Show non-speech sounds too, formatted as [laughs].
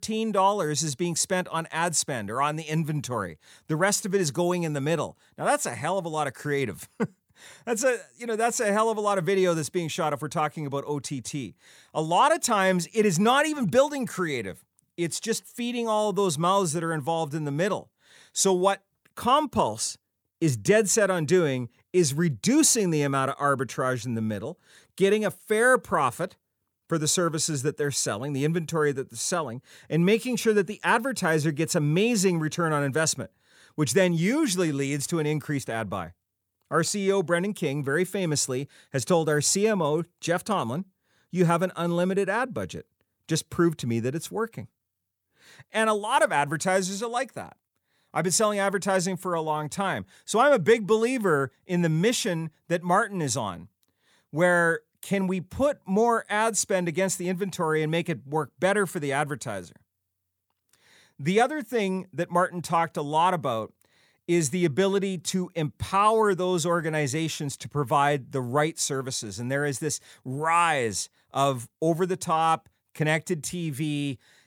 dollars is being spent on ad spend or on the inventory. The rest of it is going in the middle. Now that's a hell of a lot of creative. [laughs] that's a you know that's a hell of a lot of video that's being shot. If we're talking about OTT, a lot of times it is not even building creative. It's just feeding all of those mouths that are involved in the middle. So what compulse? Is dead set on doing is reducing the amount of arbitrage in the middle, getting a fair profit for the services that they're selling, the inventory that they're selling, and making sure that the advertiser gets amazing return on investment, which then usually leads to an increased ad buy. Our CEO, Brendan King, very famously has told our CMO, Jeff Tomlin, You have an unlimited ad budget. Just prove to me that it's working. And a lot of advertisers are like that. I've been selling advertising for a long time. So I'm a big believer in the mission that Martin is on, where can we put more ad spend against the inventory and make it work better for the advertiser? The other thing that Martin talked a lot about is the ability to empower those organizations to provide the right services. And there is this rise of over the top connected TV.